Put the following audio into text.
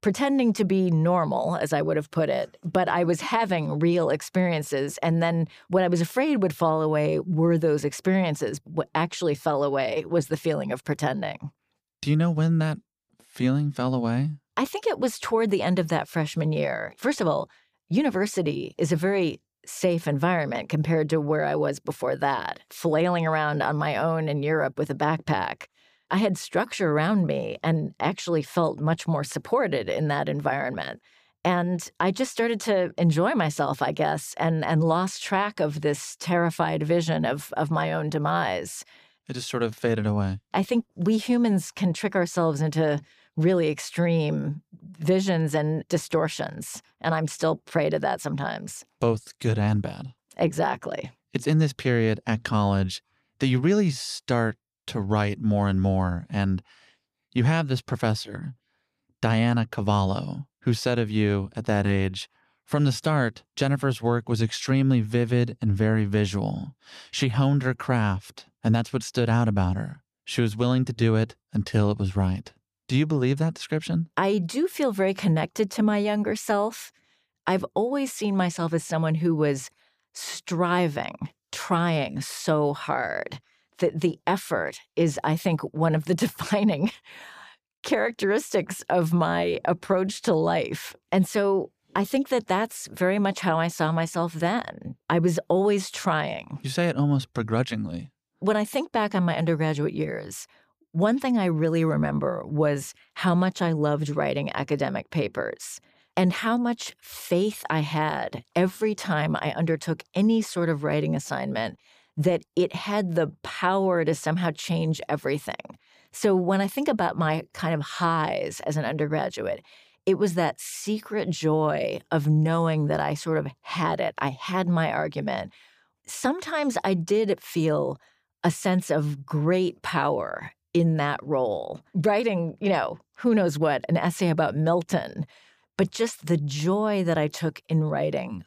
pretending to be normal, as I would have put it, but I was having real experiences. And then, what I was afraid would fall away were those experiences. What actually fell away was the feeling of pretending. Do you know when that feeling fell away? I think it was toward the end of that freshman year. First of all, university is a very Safe environment compared to where I was before that, flailing around on my own in Europe with a backpack. I had structure around me and actually felt much more supported in that environment. And I just started to enjoy myself, I guess, and and lost track of this terrified vision of, of my own demise. It just sort of faded away. I think we humans can trick ourselves into Really extreme visions and distortions. And I'm still prey to that sometimes. Both good and bad. Exactly. It's in this period at college that you really start to write more and more. And you have this professor, Diana Cavallo, who said of you at that age from the start, Jennifer's work was extremely vivid and very visual. She honed her craft, and that's what stood out about her. She was willing to do it until it was right. Do you believe that description? I do feel very connected to my younger self. I've always seen myself as someone who was striving, trying so hard that the effort is, I think, one of the defining characteristics of my approach to life. And so I think that that's very much how I saw myself then. I was always trying. You say it almost begrudgingly. When I think back on my undergraduate years, one thing I really remember was how much I loved writing academic papers and how much faith I had every time I undertook any sort of writing assignment that it had the power to somehow change everything. So, when I think about my kind of highs as an undergraduate, it was that secret joy of knowing that I sort of had it. I had my argument. Sometimes I did feel a sense of great power. In that role, writing, you know, who knows what, an essay about Milton, but just the joy that I took in writing.